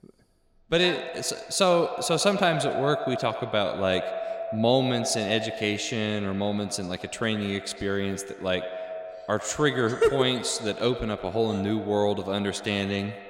but yeah. it so so sometimes at work we talk about like moments in education or moments in like a training experience that like are trigger points that open up a whole new world of understanding